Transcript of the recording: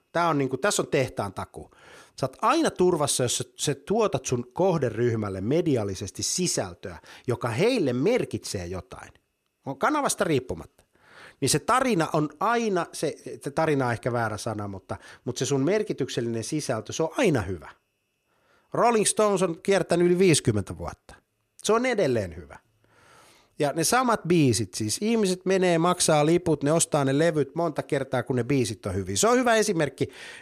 Tämä on, niin kuin, tässä on tehtaan takuu. Sä oot aina turvassa, jos sä tuotat sun kohderyhmälle medialisesti sisältöä, joka heille merkitsee jotain. On kanavasta riippumatta niin se tarina on aina, se tarina on ehkä väärä sana, mutta, mutta se sun merkityksellinen sisältö, se on aina hyvä. Rolling Stones on kiertänyt yli 50 vuotta. Se on edelleen hyvä. Ja ne samat biisit siis, ihmiset menee, maksaa liput, ne ostaa ne levyt monta kertaa, kun ne biisit on hyviä. Se on hyvä esimerkki,